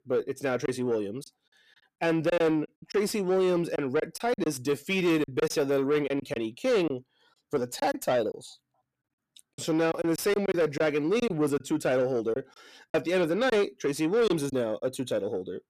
but it's now Tracy Williams. And then Tracy Williams and Rhett Titus defeated Bessia del Ring and Kenny King for the tag titles. So, now in the same way that Dragon Lee was a two-title holder, at the end of the night, Tracy Williams is now a two-title holder